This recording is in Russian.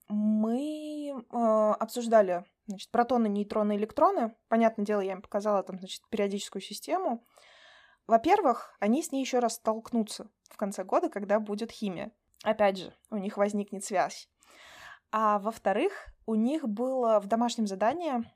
мы э, обсуждали значит, протоны, нейтроны, электроны. Понятное дело, я им показала там, значит, периодическую систему. Во-первых, они с ней еще раз столкнутся в конце года, когда будет химия. Опять же, у них возникнет связь. А во-вторых, у них было в домашнем задании